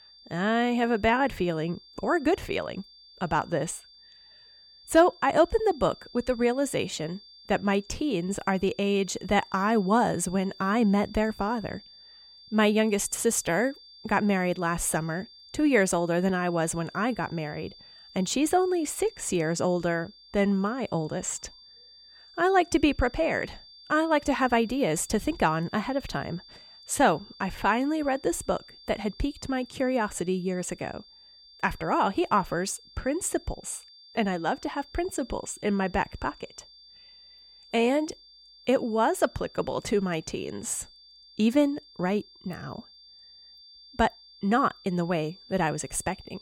I have a bad feeling or a good feeling about this? So I opened the book with the realization That my teens are the age that I was when I met their father. My youngest sister got married last summer, two years older than I was when I got married, and she's only six years older than my oldest. I like to be prepared, I like to have ideas to think on ahead of time. So I finally read this book that had piqued my curiosity years ago. After all, he offers principles, and I love to have principles in my back pocket. And it was applicable to my teens, even right now, but not in the way that I was